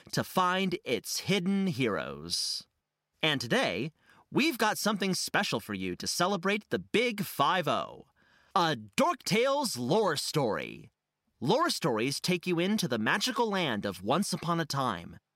to find its hidden heroes. And today, we've got something special for you to celebrate the Big 5 0 a Dork Tales lore story. Lore stories take you into the magical land of Once Upon a Time